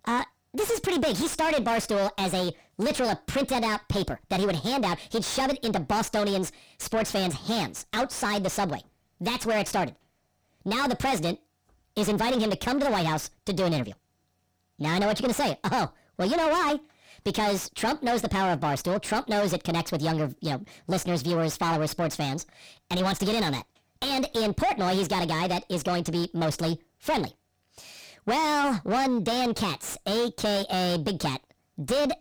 uh, this is pretty big. He started Barstool as a literal a printed out paper that he would hand out. He'd shove it into Bostonians sports fans hands outside the subway that's where it started now the president is inviting him to come to the white house to do an interview now i know what you're going to say oh well you know why because trump knows the power of bar stool trump knows it connects with younger you know listeners viewers followers sports fans and he wants to get in on that and in Portnoy, he's got a guy that is going to be mostly friendly. Well, one Dan Katz, a.k.a. Big Cat, did